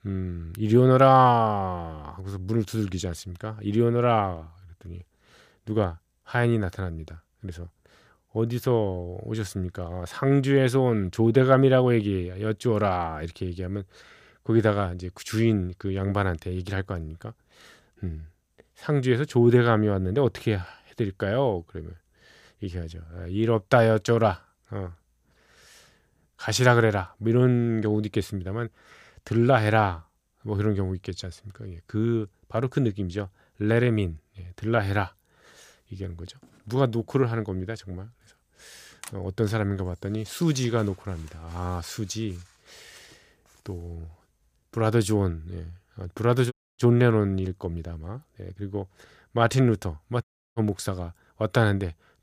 음, 이리 오너라. 하고서 문을 두들기지 않습니까? 이리 오너라. 그랬더니 누가 하연이 나타납니다. 그래서 어디서 오셨습니까? 상주에 서온 조대감이라고 얘기해요. 여쭈어라. 이렇게 얘기하면. 거기다가 이제 그 주인 그 양반한테 얘기를 할거 아닙니까? 음. 상주에서 조대감이 왔는데 어떻게 해드릴까요? 그러면 얘기하죠. 일 아, 없다 여쭤라. 어. 가시라 그래라. 이런 경우도 있겠습니다만 들라 해라. 뭐 이런 경우 있겠지 않습니까? 예, 그 바로 그 느낌이죠. 레레민. 예, 들라 해라. 얘기하는 거죠. 누가 노크를 하는 겁니다. 정말. 그래서 어떤 사람인가 봤더니 수지가 노크를 합니다. 아 수지. 또 브라더존 예. 브라더존은존 레논일 겁니다, 아마. 예, 그리고 마틴 루터, 마틴 루터 목사가 왔다는데